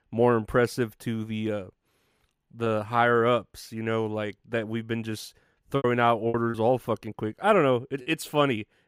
more impressive to the, uh, the higher-ups, you know, like, that we've been just throwing out orders all fucking quick, I don't know, it, it's funny,